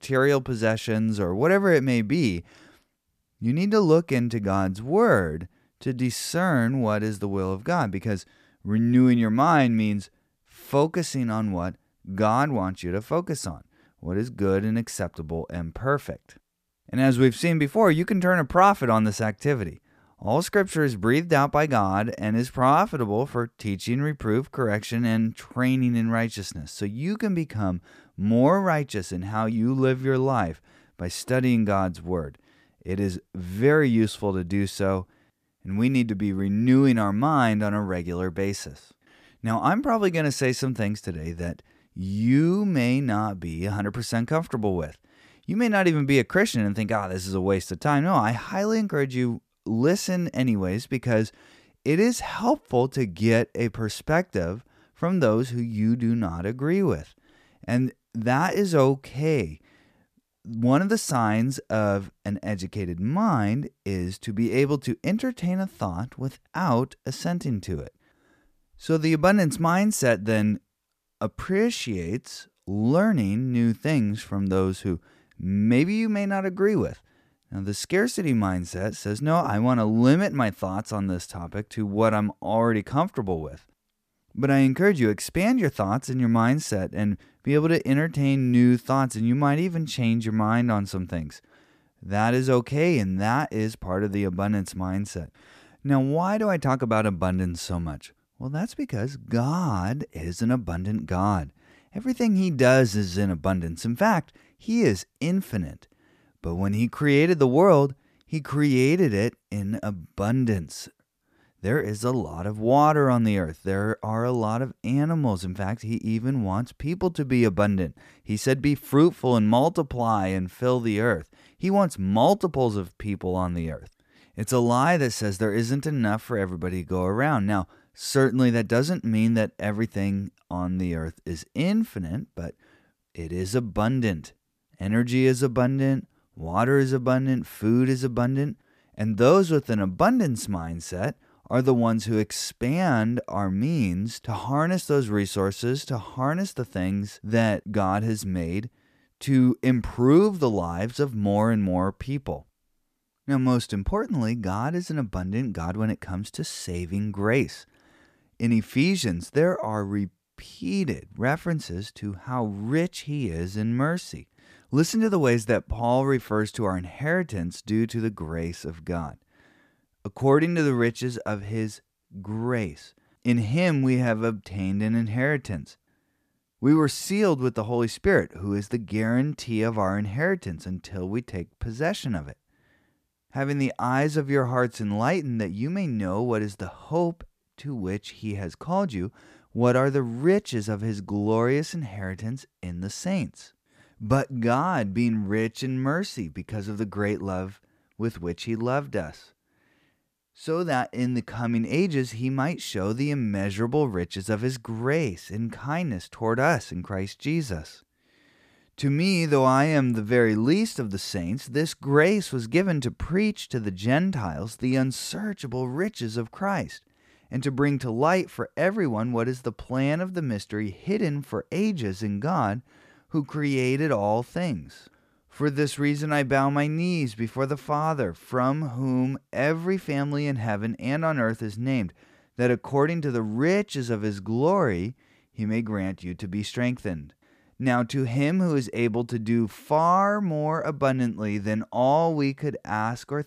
possessions or whatever it may be. You need to look into God's word to discern what is the will of God because renewing your mind means focusing on what God wants you to focus on. What is good and acceptable and perfect. And as we've seen before, you can turn a profit on this activity. All scripture is breathed out by God and is profitable for teaching, reproof, correction, and training in righteousness, so you can become more righteous in how you live your life by studying God's word. It is very useful to do so, and we need to be renewing our mind on a regular basis. Now, I'm probably going to say some things today that you may not be 100% comfortable with. You may not even be a Christian and think, "Oh, this is a waste of time." No, I highly encourage you Listen, anyways, because it is helpful to get a perspective from those who you do not agree with. And that is okay. One of the signs of an educated mind is to be able to entertain a thought without assenting to it. So the abundance mindset then appreciates learning new things from those who maybe you may not agree with. Now the scarcity mindset says no, I want to limit my thoughts on this topic to what I'm already comfortable with. But I encourage you expand your thoughts and your mindset and be able to entertain new thoughts and you might even change your mind on some things. That is okay and that is part of the abundance mindset. Now why do I talk about abundance so much? Well, that's because God is an abundant God. Everything he does is in abundance. In fact, he is infinite. But when he created the world, he created it in abundance. There is a lot of water on the earth. There are a lot of animals. In fact, he even wants people to be abundant. He said, Be fruitful and multiply and fill the earth. He wants multiples of people on the earth. It's a lie that says there isn't enough for everybody to go around. Now, certainly that doesn't mean that everything on the earth is infinite, but it is abundant. Energy is abundant. Water is abundant, food is abundant, and those with an abundance mindset are the ones who expand our means to harness those resources, to harness the things that God has made to improve the lives of more and more people. Now, most importantly, God is an abundant God when it comes to saving grace. In Ephesians, there are repeated references to how rich He is in mercy. Listen to the ways that Paul refers to our inheritance due to the grace of God. According to the riches of his grace, in him we have obtained an inheritance. We were sealed with the Holy Spirit, who is the guarantee of our inheritance until we take possession of it. Having the eyes of your hearts enlightened, that you may know what is the hope to which he has called you, what are the riches of his glorious inheritance in the saints. But God being rich in mercy because of the great love with which he loved us, so that in the coming ages he might show the immeasurable riches of his grace and kindness toward us in Christ Jesus. To me, though I am the very least of the saints, this grace was given to preach to the Gentiles the unsearchable riches of Christ, and to bring to light for everyone what is the plan of the mystery hidden for ages in God. Who created all things? For this reason, I bow my knees before the Father, from whom every family in heaven and on earth is named, that according to the riches of his glory he may grant you to be strengthened. Now, to him who is able to do far more abundantly than all we could ask or